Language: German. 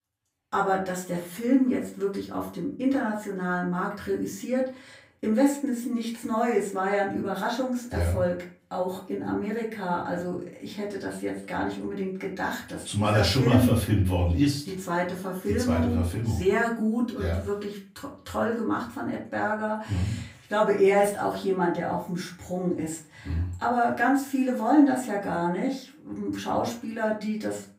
Aber dass der Film jetzt wirklich auf dem internationalen Markt reüssiert, im Westen ist nichts Neues, war ja ein Überraschungserfolg, ja. auch in Amerika. Also, ich hätte das jetzt gar nicht unbedingt gedacht. Dass Zumal er schon Film mal verfilmt worden ist. Die zweite Verfilmung. Die zweite Verfilmung. Sehr gut und ja. wirklich to- toll gemacht von Ed Berger. Mhm. Ich glaube, er ist auch jemand, der auf dem Sprung ist. Aber ganz viele wollen das ja gar nicht. Schauspieler, die das